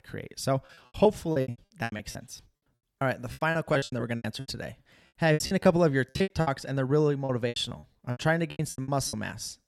create. So hopefully that makes sense. All right, the final question that we're going to answer today. Hey, I've seen a couple of your TikToks and they're really motivational. I'm trying to gain some muscle mass.